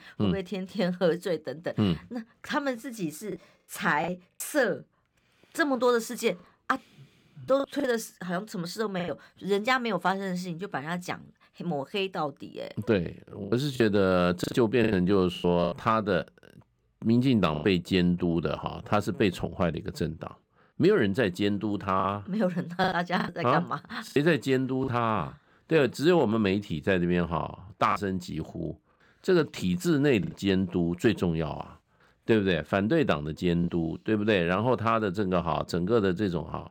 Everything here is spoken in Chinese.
会不会天天喝醉等等、嗯嗯？那他们自己是财色这么多的事件。都吹的，好像什么事都没有，人家没有发生的事情，就把他讲抹黑,黑到底。哎，对，我是觉得这就变成就是说，他的民进党被监督的哈，他是被宠坏的一个政党，没有人在监督他，没有人那大家在干嘛？谁在监督他？对，只有我们媒体在这边哈，大声疾呼，这个体制内的监督最重要啊，对不对？反对党的监督，对不对？然后他的这个哈，整个的这种哈。